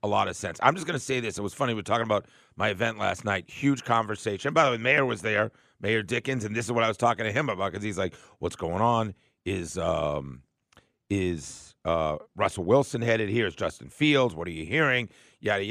a lot of sense. I'm just going to say this. It was funny. We were talking about my event last night. Huge conversation. By the way, the mayor was there, Mayor Dickens, and this is what I was talking to him about because he's like, what's going on? Is, um, is uh, Russell Wilson headed here? Is Justin Fields? What are you hearing? Yada,